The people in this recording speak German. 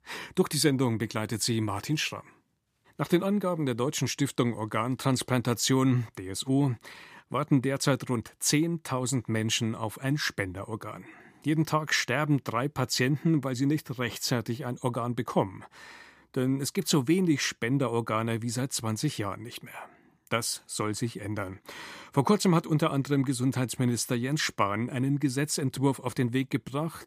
Durch die Sendung begleitet sie Martin Schramm. Nach den Angaben der Deutschen Stiftung Organtransplantation, DSO, warten derzeit rund 10.000 Menschen auf ein Spenderorgan. Jeden Tag sterben drei Patienten, weil sie nicht rechtzeitig ein Organ bekommen. Denn es gibt so wenig Spenderorgane wie seit 20 Jahren nicht mehr. Das soll sich ändern. Vor kurzem hat unter anderem Gesundheitsminister Jens Spahn einen Gesetzentwurf auf den Weg